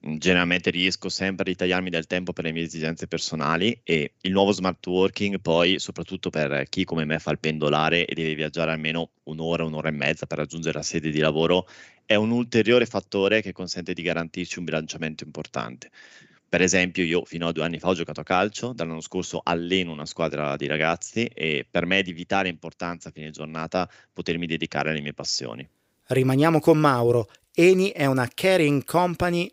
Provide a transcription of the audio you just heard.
Generalmente riesco sempre a ritagliarmi del tempo per le mie esigenze personali e il nuovo smart working, poi soprattutto per chi come me fa il pendolare e deve viaggiare almeno un'ora, un'ora e mezza per raggiungere la sede di lavoro, è un ulteriore fattore che consente di garantirci un bilanciamento importante. Per esempio, io fino a due anni fa ho giocato a calcio, dall'anno scorso alleno una squadra di ragazzi e per me è di vitale importanza a fine giornata potermi dedicare alle mie passioni. Rimaniamo con Mauro. Eni è una caring company